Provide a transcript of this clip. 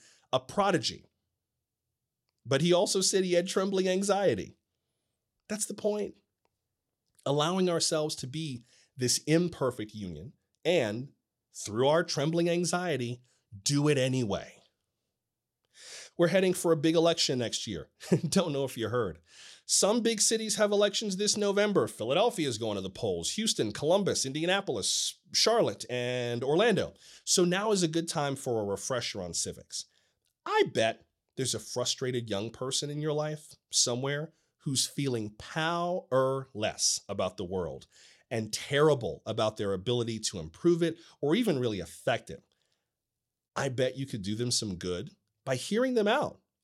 a prodigy. But he also said he had trembling anxiety. That's the point. Allowing ourselves to be this imperfect union and through our trembling anxiety, do it anyway. We're heading for a big election next year. Don't know if you heard. Some big cities have elections this November. Philadelphia is going to the polls, Houston, Columbus, Indianapolis, Charlotte, and Orlando. So now is a good time for a refresher on civics. I bet there's a frustrated young person in your life somewhere who's feeling powerless about the world and terrible about their ability to improve it or even really affect it. I bet you could do them some good. By hearing them out